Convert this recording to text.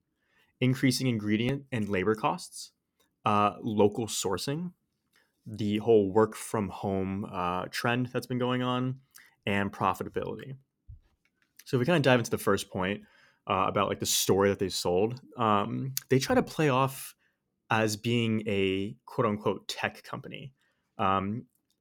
increasing ingredient and labor costs, uh, local sourcing, the whole work from home uh, trend that's been going on, and profitability. So, if we kind of dive into the first point, uh, about like the story that they sold, um, they try to play off as being a quote unquote tech company. Um,